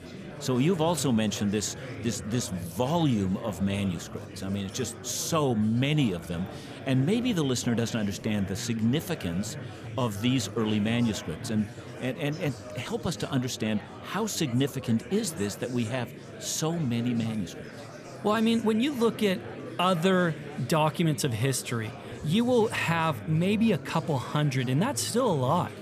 So, you've also mentioned this, this, this volume of manuscripts. I mean, it's just so many of them. And maybe the listener doesn't understand the significance of these early manuscripts. And, and, and, and help us to understand how significant is this that we have so many manuscripts? Well, I mean, when you look at other documents of history, you will have maybe a couple hundred, and that's still a lot.